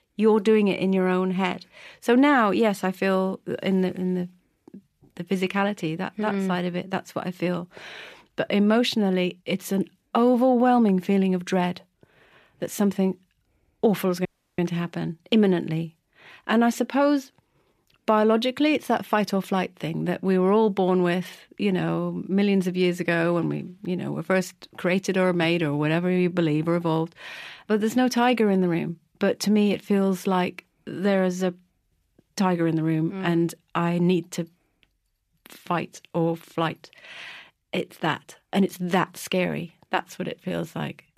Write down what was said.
you're doing it in your own head. So now, yes, I feel in the in the the physicality, that, mm. that side of it, that's what I feel. But emotionally, it's an overwhelming feeling of dread that something awful is going to happen imminently. And I suppose Biologically, it's that fight or flight thing that we were all born with, you know, millions of years ago when we, you know, were first created or made or whatever you believe or evolved. But there's no tiger in the room. But to me, it feels like there is a tiger in the room Mm. and I need to fight or flight. It's that. And it's that scary. That's what it feels like.